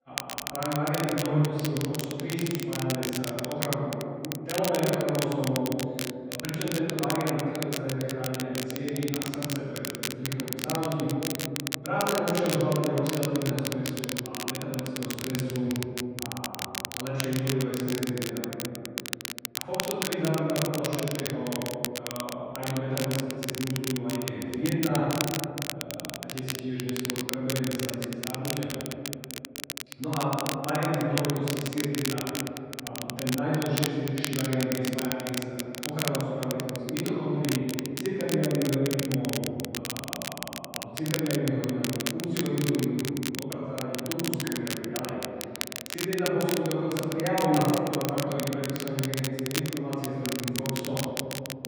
A práve varianty dlhovekosti vo FOXO3 sú spájané s ochranou telomér chromozómov, pričom tento variant zrejme chráni aj cievy a srdce pred zrýchleným starnutím, vrátane lepšieho zvládania oxidatívneho stresu a metabolického stresu a, a lepšej inzulínovej senzitivity napríklad. A FOXO3 zábrda podľa všetkého aj do metabolických ciest inzulínu a IGF1 a tie si tiež neskôr preberieme z hľadiska starnutia. No a varianty dlhovekosti SIRD1 alebo ten najdôležitejší variant je spájaný s ochranou správnej funkcie mitochondrií, cirkadiánnym rytmom alebo cirkadiánnymi hodinami, funkciou inzulínu, odpratávaní tuku z krvi a tak ďalej. SIR1 pôsobí dokonca priamo na faktory prepisovania genetickej informácie z rodiny FOXO,